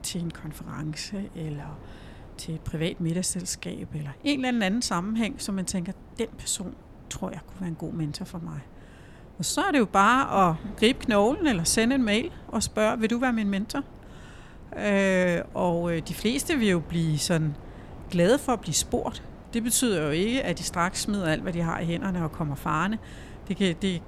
til en konference eller til et privat middagsselskab eller en eller anden sammenhæng, så man tænker, at den person tror jeg kunne være en god mentor for mig. Og så er det jo bare at gribe knålen eller sende en mail og spørge, vil du være min mentor? Øh, og de fleste vil jo blive sådan glade for at blive spurgt. Det betyder jo ikke, at de straks smider alt, hvad de har i hænderne, og kommer farne. Det kan, det